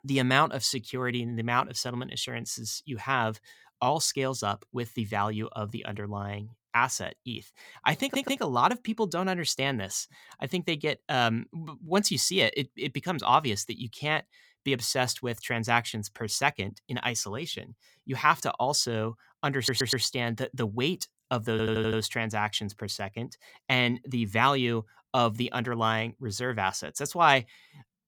the amount of security and the amount of settlement assurances you have all scales up with the value of the underlying. Asset ETH. I think a lot of people don't understand this. I think they get, um, once you see it, it it becomes obvious that you can't be obsessed with transactions per second in isolation. You have to also understand the, the weight of those transactions per second and the value of the underlying reserve assets. That's why